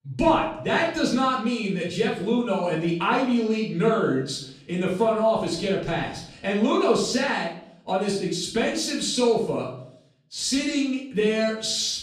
But that does not mean that Jeff Luno and the Ivy League nerds in the front office get a pass. And Luno sat on this expensive sofa, sitting there